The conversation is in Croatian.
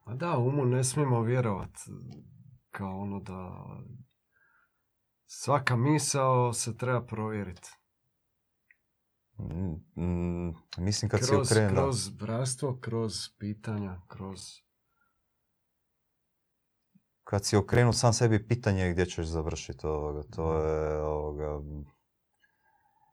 a da umu ne smijemo vjerovati kao ono da svaka misao se treba provjeriti Mm, mm, mislim kad se okreno kroz brastvo kroz, da... kroz pitanja kroz kad si okrenu sam sebi pitanje gdje ćeš završiti ovoga? to mm. je ovoga...